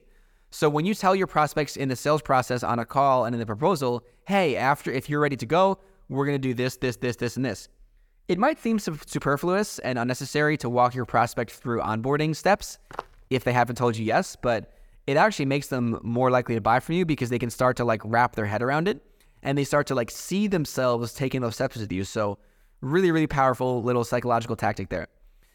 So when you tell your prospects in the sales process on a call and in the proposal, hey, after if you're ready to go, we're gonna do this this, this, this, and this. It might seem superfluous and unnecessary to walk your prospect through onboarding steps if they haven't told you yes, but it actually makes them more likely to buy from you because they can start to like wrap their head around it and they start to like see themselves taking those steps with you. So, really, really powerful little psychological tactic there.